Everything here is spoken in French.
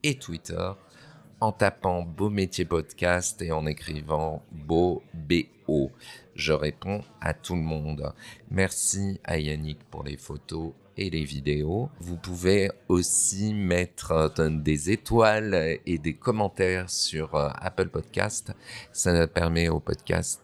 et Twitter en tapant beau métier podcast et en écrivant beau b o je réponds à tout le monde merci à yannick pour les photos et les vidéos vous pouvez aussi mettre des étoiles et des commentaires sur apple podcast ça permet au